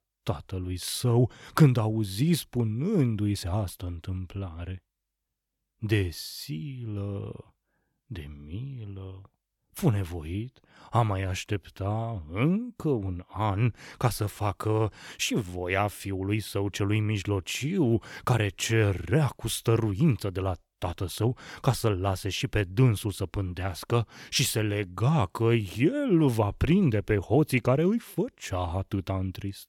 tatălui său când auzi spunându-i se asta întâmplare. De silă, de milă, Funevoit a mai aștepta încă un an ca să facă și voia fiului său celui mijlociu care cerea cu stăruință de la tatăl său ca să-l lase și pe dânsul să pândească și să lega că el va prinde pe hoții care îi făcea atâta